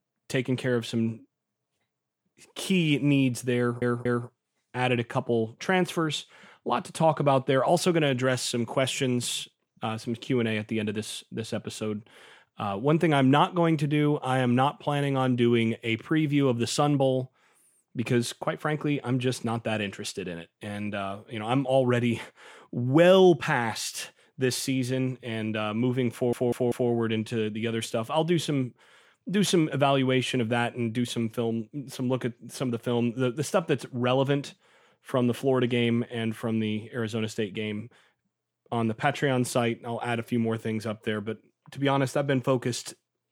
taking care of some key needs. There added a couple transfers, a lot to talk about. There also going to address some questions, uh some Q and A at the end of this this episode. Uh, one thing I'm not going to do, I am not planning on doing a preview of the Sun Bowl because quite frankly i'm just not that interested in it and uh, you know i'm already well past this season and uh, moving forward into the other stuff i'll do some do some evaluation of that and do some film some look at some of the film the, the stuff that's relevant from the florida game and from the arizona state game on the patreon site i'll add a few more things up there but to be honest i've been focused